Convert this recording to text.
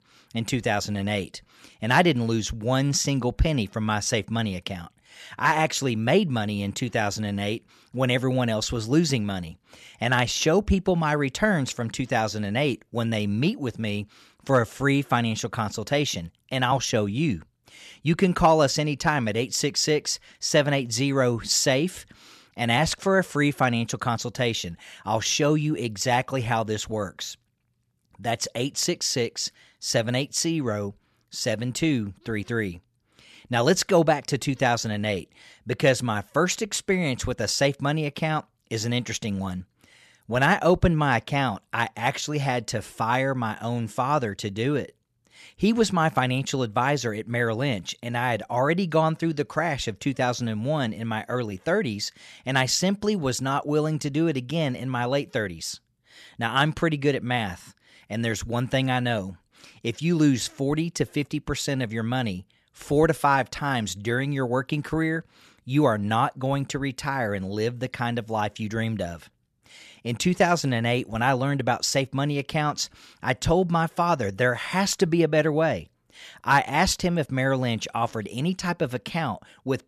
in 2008 and I didn't lose one single penny from my safe money account. I actually made money in 2008 when everyone else was losing money. And I show people my returns from 2008 when they meet with me for a free financial consultation. And I'll show you. You can call us anytime at 866 780 SAFE and ask for a free financial consultation. I'll show you exactly how this works. That's 866 780 7233. Now, let's go back to 2008 because my first experience with a safe money account is an interesting one. When I opened my account, I actually had to fire my own father to do it. He was my financial advisor at Merrill Lynch, and I had already gone through the crash of 2001 in my early 30s, and I simply was not willing to do it again in my late 30s. Now, I'm pretty good at math, and there's one thing I know if you lose 40 to 50% of your money, Four to five times during your working career, you are not going to retire and live the kind of life you dreamed of. In 2008, when I learned about safe money accounts, I told my father there has to be a better way. I asked him if Merrill Lynch offered any type of account with